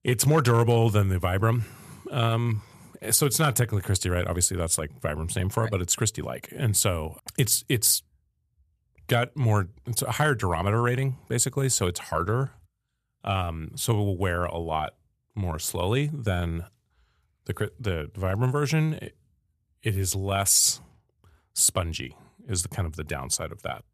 it's more durable than the Vibram. Um, so it's not technically Christy, right? Obviously, that's like Vibram's name for right. it, but it's Christy-like. And so it's it's got more – it's a higher durometer rating, basically, so it's harder. Um, so it will wear a lot more slowly than the, the Vibram version. It, it is less – spongy is the kind of the downside of that